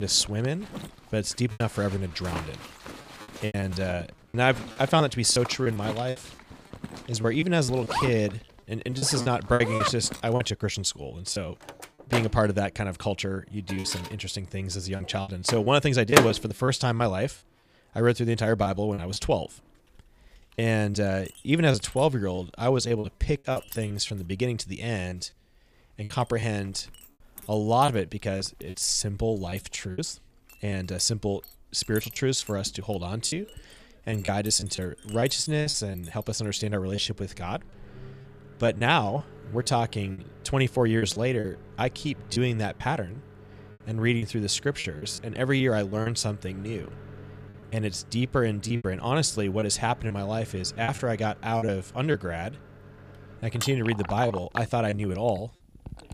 to swim in, but it's deep enough for everyone to drown in. And uh, and I've I found that to be so true in my life, is where even as a little kid. And, and just as not bragging it's just i went to a christian school and so being a part of that kind of culture you do some interesting things as a young child and so one of the things i did was for the first time in my life i read through the entire bible when i was 12 and uh, even as a 12 year old i was able to pick up things from the beginning to the end and comprehend a lot of it because it's simple life truths and a simple spiritual truths for us to hold on to and guide us into righteousness and help us understand our relationship with god but now we're talking 24 years later. I keep doing that pattern and reading through the scriptures. And every year I learn something new. And it's deeper and deeper. And honestly, what has happened in my life is after I got out of undergrad and I continued to read the Bible, I thought I knew it all.